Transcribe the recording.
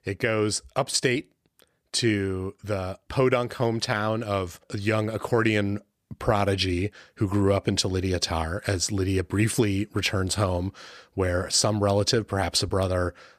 It goes upstate to the podunk hometown of a young accordion Prodigy who grew up into Lydia Tarr as Lydia briefly returns home, where some relative, perhaps a brother,